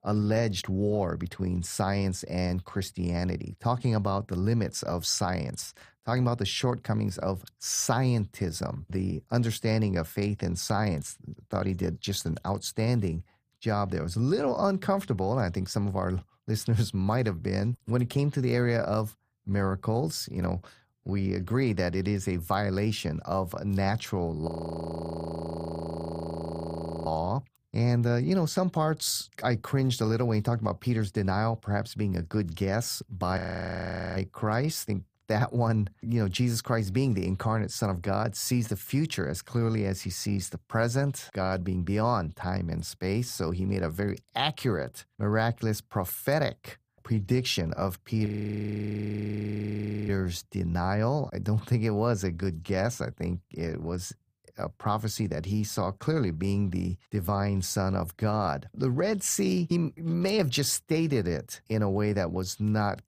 alleged war between science and christianity talking about the limits of science talking about the shortcomings of scientism the understanding of faith and science thought he did just an outstanding Job that was a little uncomfortable, and I think some of our listeners might have been. When it came to the area of miracles, you know, we agree that it is a violation of natural law. And, uh, you know, some parts I cringed a little when he talked about Peter's denial perhaps being a good guess by Christ. I think that one, you know, Jesus Christ being the incarnate Son of God sees the future as clearly as he sees the present, God being beyond time and space. So he made a very accurate, miraculous prophetic. Prediction of Peter's denial. I don't think it was a good guess. I think it was a prophecy that he saw clearly being the divine son of God. The Red Sea, he may have just stated it in a way that was not